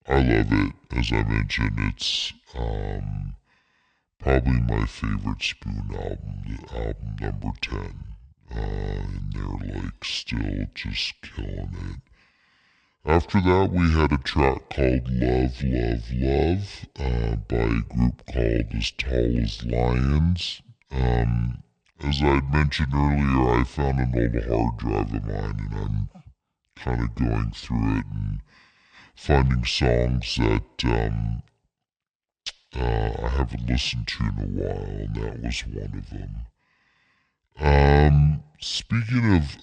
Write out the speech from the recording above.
I love it. As I mentioned, it's um, probably my favorite Spoon album, the album number 10. Uh, and they're like still just killing it. After that, we had a track called Love, Love, Love uh, by a group called As Tall as Lions. Um, as I'd mentioned earlier, I found an old hard drive of mine and I'm kind of going through it and finding songs that um, uh, I haven't listened to in a while. And that was one of them. Um, speaking of